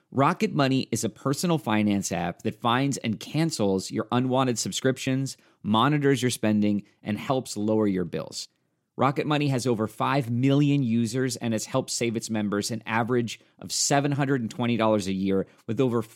Rocket Money is a personal finance app that finds and cancels your unwanted subscriptions, monitors your spending, and helps lower your bills. Rocket Money has over 5 million users and has helped save its members an average of $720 a year with over